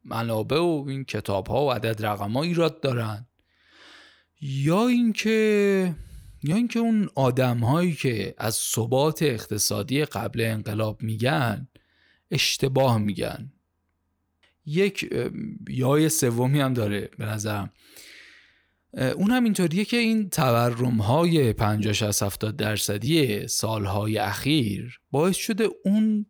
منابع و این کتاب ها و عدد رقم ها ایراد دارن یا اینکه یا اینکه اون آدم هایی که از ثبات اقتصادی قبل انقلاب میگن اشتباه میگن یک یای سومی هم داره به نظرم اون هم اینطوریه که این تورم های 50 60 درصدی سالهای اخیر باعث شده اون